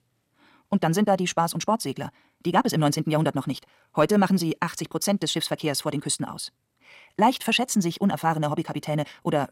Und dann sind da die Spaß- und Sportsegler. Die gab es im 19. Jahrhundert noch nicht. Heute machen sie 80 Prozent des Schiffsverkehrs vor den Küsten aus. Leicht verschätzen sich unerfahrene Hobbykapitäne oder